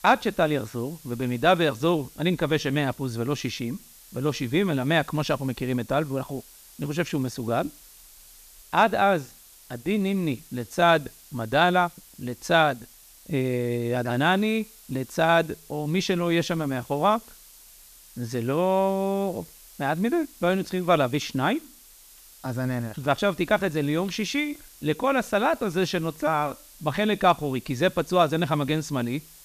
עד שטל יחזור, ובמידה ויחזור, אני מקווה שמאה אפוז ולא שישים, ולא שבעים, אלא מאה כמו שאנחנו מכירים את טל, ואני עדי נימני לצד מדאלה, לצד ענני, לצד או מי שלא יהיה שם מאחורה, זה לא מעט מדי, לא היינו צריכים כבר להביא שניים. אז אני אענה לך. ועכשיו תיקח את זה ליום שישי, לכל הסלט הזה שנוצר בחלק האחורי, כי זה פצוע, אז אין לך מגן שמאלי,